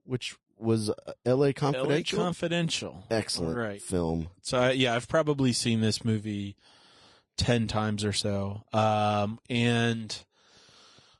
which was L.A. Confidential. L.A. Confidential, excellent right. film. So I, yeah, I've probably seen this movie ten times or so, um, and